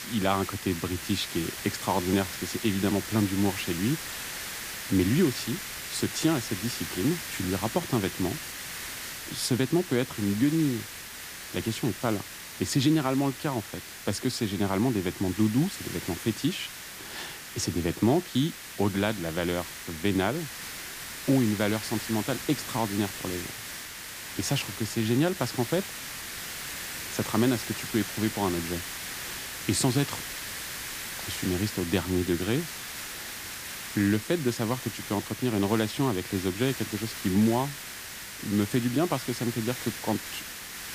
il a un côté british qui est extraordinaire parce que c'est évidemment plein d'humour chez lui. Mais lui aussi se tient à cette discipline. Tu lui rapportes un vêtement, ce vêtement peut être une guenille. La question n'est pas là. Et c'est généralement le cas en fait, parce que c'est généralement des vêtements doudou, c'est des vêtements fétiches, et c'est des vêtements qui au-delà de la valeur vénale, ont une valeur sentimentale extraordinaire pour les gens. Et ça, je trouve que c'est génial parce qu'en fait, ça te ramène à ce que tu peux éprouver pour un objet. Et sans être consumériste au dernier degré, le fait de savoir que tu peux entretenir une relation avec les objets est quelque chose qui, moi, me fait du bien parce que ça me fait dire que quand tu,